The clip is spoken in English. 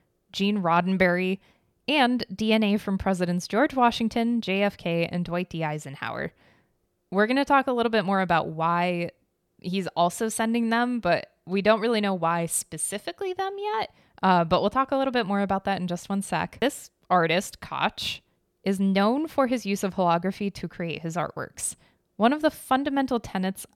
Gene Roddenberry, and DNA from presidents George Washington, JFK, and Dwight D. Eisenhower. We're going to talk a little bit more about why he's also sending them, but we don't really know why specifically them yet. Uh, but we'll talk a little bit more about that in just one sec. This artist Koch is known for his use of holography to create his artworks. One of the fundamental tenets